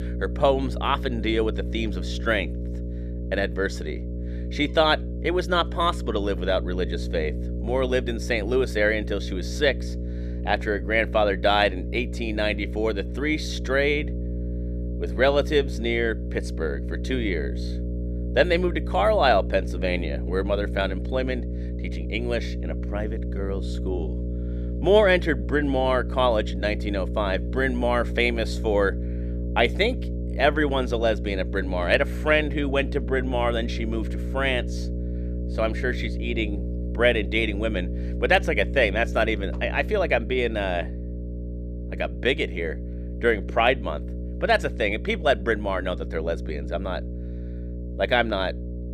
her poems often deal with the themes of strength and adversity. She thought it was not possible to live without religious faith. Moore lived in the St. Louis area until she was six. After her grandfather died in 1894, the three strayed with relatives near Pittsburgh for two years. Then they moved to Carlisle, Pennsylvania, where her mother found employment teaching English in a private girls' school. Moore entered Bryn Mawr College in 1905. Bryn Mawr, famous for, I think everyone's a lesbian at Bryn Mawr. I had a friend who went to Bryn Mawr, then she moved to France, so I'm sure she's eating bread and dating women. But that's like a thing. That's not even. I, I feel like I'm being a, uh, like a bigot here during Pride Month. But that's a thing. If people at Bryn Mawr know that they're lesbians. I'm not. Like I'm not,